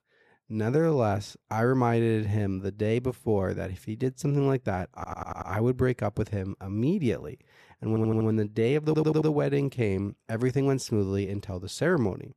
nevertheless i reminded him the day before that if he did something like that i would break up with him immediately and when the day of the wedding came everything went smoothly until the ceremony